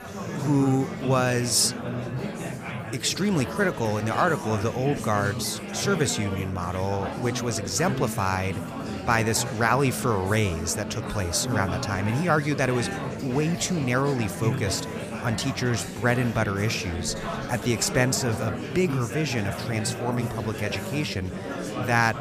who was. Extremely critical in the article of the old guards service union model, which was exemplified by this rally for a raise that took place around that time. And he argued that it was way too narrowly focused on teachers' bread and butter issues at the expense of a bigger vision of transforming public education that